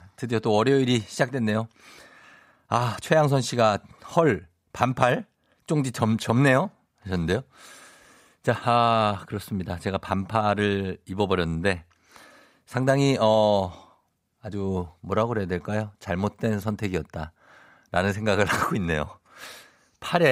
드디어 또 월요일이 시작됐네요. 아, 최양선 씨가 헐, 반팔, 쫑지 접, 접네요. 하셨는데요. 자, 아, 그렇습니다. 제가 반팔을 입어버렸는데, 상당히, 어, 아주 뭐라고 해야 될까요. 잘못된 선택이었다라는 생각을 하고 있네요. 팔에